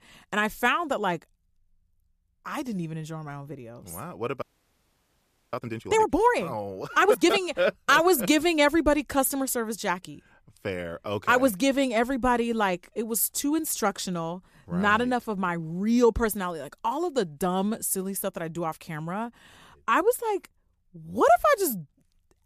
and I found that like, I didn't even enjoy my own videos. Wow, what about them didn't you like? They were boring. Oh, I was giving I was giving everybody customer service, Jackie. Fair. Okay. I was giving everybody, like, it was too instructional, right. not enough of my real personality. Like, all of the dumb, silly stuff that I do off camera. I was like, what if I just